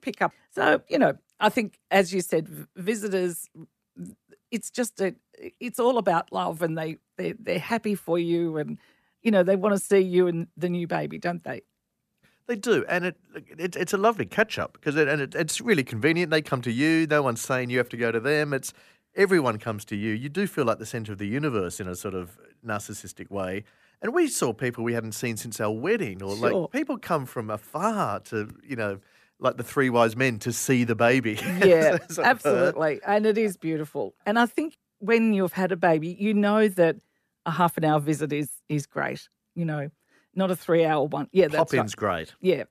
pick up. So you know, I think as you said, v- visitors it's just a, it's all about love and they they're, they're happy for you and you know they want to see you and the new baby don't they they do and it, it it's a lovely catch up because it, and it, it's really convenient they come to you no one's saying you have to go to them it's everyone comes to you you do feel like the center of the universe in a sort of narcissistic way and we saw people we hadn't seen since our wedding or sure. like people come from afar to you know like the three wise men to see the baby. yeah, absolutely. And it is beautiful. And I think when you've had a baby, you know that a half an hour visit is is great, you know, not a three hour one. Yeah, that's pop-in's right. great.